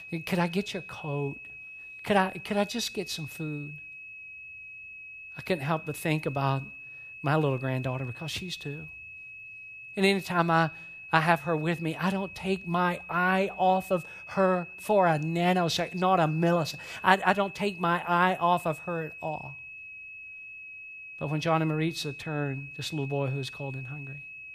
"Could I get your coat? Could I? Could I just get some food?" I couldn't help but think about my little granddaughter because she's two. And anytime I. I have her with me. I don't take my eye off of her for a nanosecond, not a millisecond. I, I don't take my eye off of her at all. But when John and Maritza turned, this little boy who was cold and hungry,